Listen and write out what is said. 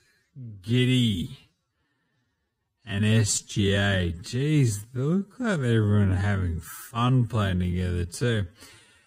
Giddy. And SGA. Jeez, they look like they everyone having fun playing together